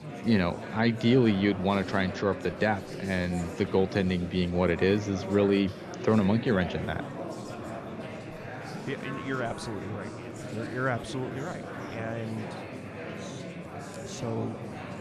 you know, ideally, you'd want to try and chore up the depth, and the goaltending, being what it is, is really throwing a monkey wrench in that. You're absolutely right. You're you're absolutely right. And so,